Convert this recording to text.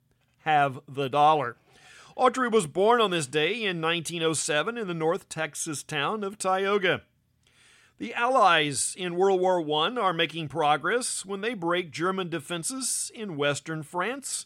Have the dollar. Autry was born on this day in 1907 in the north Texas town of Tioga. The Allies in World War I are making progress when they break German defenses in western France.